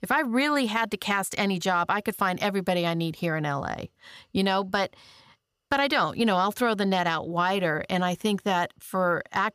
if i really had to cast any job i could find everybody i need here in la you know but but i don't you know i'll throw the net out wider and i think that for